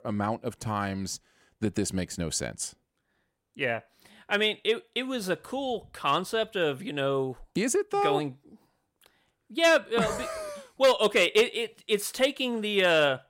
amount of times that this makes no sense. Yeah, I mean, it it was a cool concept of you know is it though? going? Yeah. Uh, but... Well, okay, it, it, it's taking the. Uh,